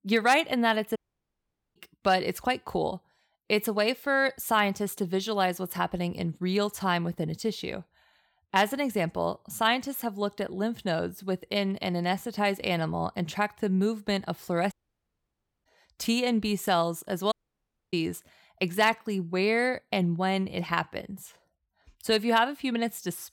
you're right in that it's an technique, but it's quite cool. It's a way for scientists to visualize what's happening in real time within a tissue. As an example, scientists have looked at lymph nodes within an anesthetized animal and tracked the movement of fluorescently T and B cells, as well APCs, exactly where and when it happens. So, if you have a few minutes to